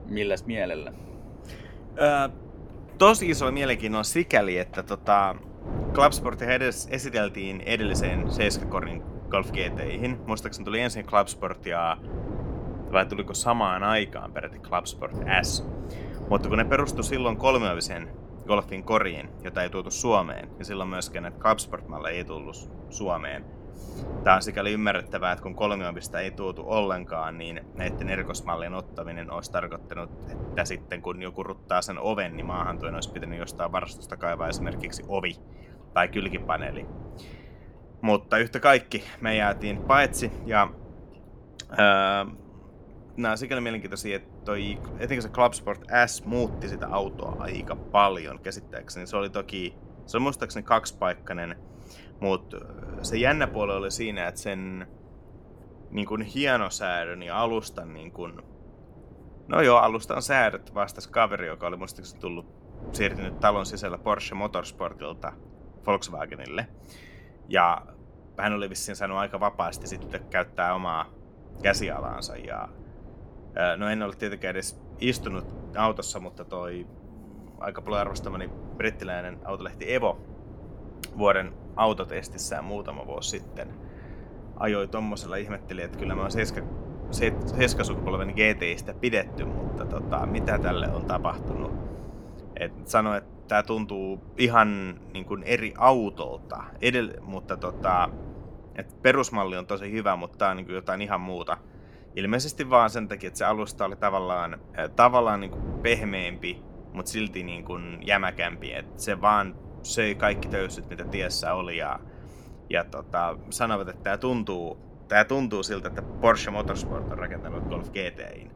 milläs mielellä? Öö, tosi iso mielenkiinto on sikäli, että tota Club edes esiteltiin edelliseen seiskakorin korin Golf GTIin. Muistaakseni tuli ensin Clubsport, Sport ja vai tuliko samaan aikaan peräti Club Sport S. Mutta kun ne perustu silloin kolmeoviseen Golfin koriin, jota ei tuotu Suomeen, ja niin silloin myöskin että Club sport ei tullut Suomeen, Tämä on sikäli ymmärrettävää, että kun kolmiopista ei tuotu ollenkaan, niin näiden erikosmallien ottaminen olisi tarkoittanut, että sitten kun joku ruttaa sen oven, niin maahantuen olisi pitänyt jostain varastosta kaivaa esimerkiksi ovi tai kylkipaneeli. Mutta yhtä kaikki me jäätiin paitsi. Öö, Nämä on sikäli mielenkiintoisia, että etenkin se Clubsport S muutti sitä autoa aika paljon. Käsittääkseni se oli toki, se on muistaakseni kaksipaikkainen mutta se jännä puoli oli siinä, että sen niin hieno ja alustan, niin kun... no joo, alustan säädöt vastas kaveri, joka oli muistaakseni tullut siirtynyt talon sisällä Porsche Motorsportilta Volkswagenille. Ja hän oli vissiin saanut aika vapaasti sitten käyttää omaa käsialaansa. Ja, no en ole tietenkään edes istunut autossa, mutta toi aika paljon arvostamani brittiläinen autolehti Evo vuoden autotestissään muutama vuosi sitten. Ajoi, tuommoisella ihmetteli, että kyllä mä oon 7-sukupolven GTistä pidetty, mutta tota, mitä tälle on tapahtunut? Et sano, että tämä tuntuu ihan niin kuin eri autolta, Edell- mutta tota, et perusmalli on tosi hyvä, mutta tämä on niin jotain ihan muuta. Ilmeisesti vaan sen takia, että se alusta oli tavallaan tavallaan niin pehmeämpi, mutta silti niin kuin jämäkämpi, et se vaan. Se kaikki töyssyt, mitä tiessä oli, ja, ja tota, sanovat, että tämä tuntuu, tämä tuntuu, siltä, että Porsche Motorsport on rakentanut Golf GTI.